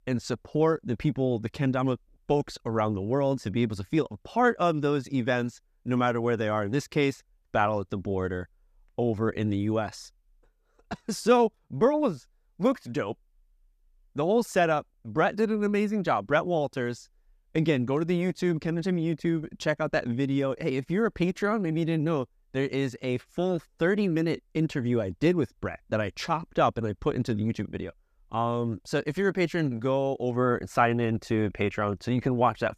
and support the people, the kendama folks around the world, to be able to feel a part of those events, no matter where they are. In this case, Battle at the Border, over in the U.S. so Burl looked dope. The whole setup. Brett did an amazing job. Brett Walters. Again, go to the YouTube, Ken and YouTube, check out that video. Hey, if you're a Patreon, maybe you didn't know, there is a full 30-minute interview I did with Brett that I chopped up and I put into the YouTube video. Um, so if you're a patron, go over and sign in to Patreon so you can watch that